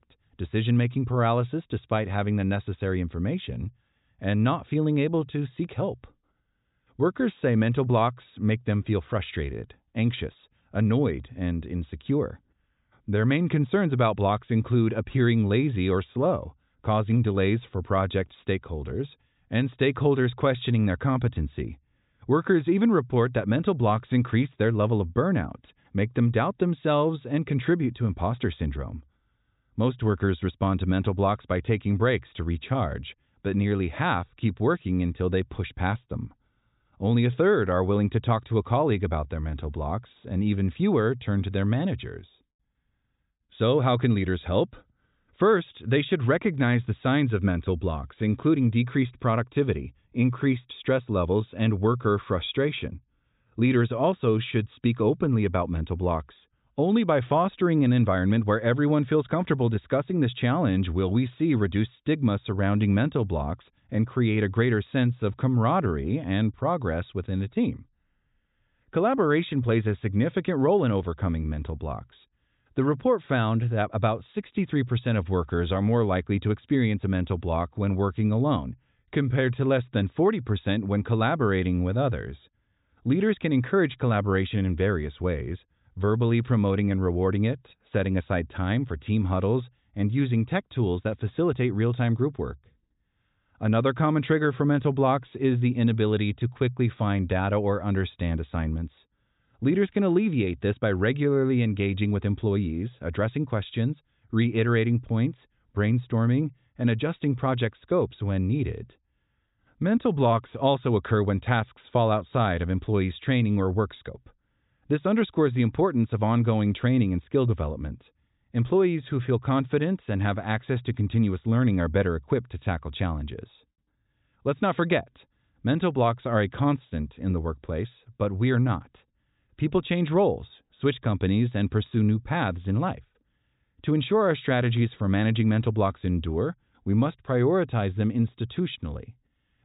decision making paralysis despite having the necessary information, and not feeling able to seek help. Workers say mental blocks make them feel frustrated, anxious, annoyed, and insecure. Their main concerns about blocks include appearing lazy or slow, causing delays for project stakeholders, and stakeholders questioning their competency. Workers even report that mental blocks increase their level of burnout, make them doubt themselves, and contribute to imposter syndrome. Most workers respond to mental blocks by taking breaks to recharge, but nearly half keep working until they push past them. Only a third are willing to talk to a colleague about their mental blocks, and even fewer turn to their managers. So, how can leaders help? First, they should recognize the signs of mental blocks, including decreased productivity, increased stress levels, and worker frustration. Leaders also should speak openly about mental blocks. Only by fostering an environment where everyone feels comfortable discussing this challenge will we see reduced stigma surrounding mental blocks and create a greater sense of camaraderie and progress within a team. Collaboration plays a significant role in overcoming mental blocks. The report found that about 63% of workers are more likely to experience a mental block when working alone, compared to less than 40% when collaborating with others. Leaders can encourage collaboration in various ways verbally promoting and rewarding it, setting aside time for team huddles, and using tech tools that facilitate real time group work. Another common trigger for mental blocks is the inability to quickly find data or understand assignments. Leaders can alleviate this by regularly engaging with employees, addressing questions, reiterating points, brainstorming, and adjusting project scopes when needed. Mental blocks also occur when tasks fall outside of employees' training or work scope. This underscores the importance of ongoing training and skill development. Employees who feel confident and have access to continuous learning are better equipped to tackle challenges. Let's not forget, mental blocks are a constant in the workplace, but we are not. People change roles, switch companies, and pursue new paths in life. To ensure our strategies for managing mental blocks endure, we must prioritize them institutionally.